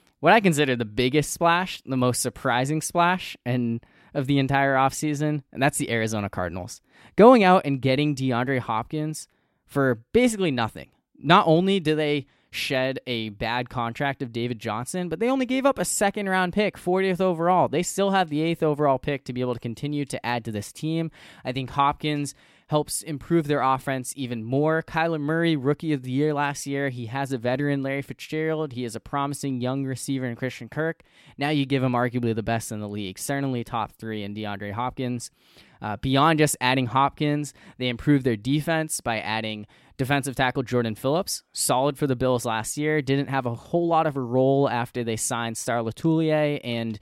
what I consider the biggest splash, the most surprising splash and of the entire offseason, and that's the Arizona Cardinals. Going out and getting DeAndre Hopkins for basically nothing. Not only do they shed a bad contract of David Johnson, but they only gave up a second round pick, 40th overall. They still have the eighth overall pick to be able to continue to add to this team. I think Hopkins helps improve their offense even more. Kyler Murray, rookie of the year last year, he has a veteran, Larry Fitzgerald. He is a promising young receiver in Christian Kirk. Now you give him arguably the best in the league, certainly top three in DeAndre Hopkins. Uh, beyond just adding Hopkins, they improved their defense by adding. Defensive tackle Jordan Phillips, solid for the Bills last year. Didn't have a whole lot of a role after they signed Star Latulier and